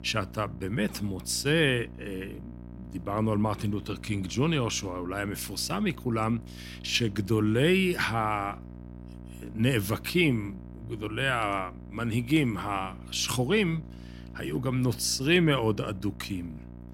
שאתה באמת מוצא, דיברנו על מרטין לותר קינג ג'וניור, שהוא אולי המפורסם מכולם, שגדולי הנאבקים, גדולי המנהיגים השחורים, היו גם נוצרים מאוד אדוקים.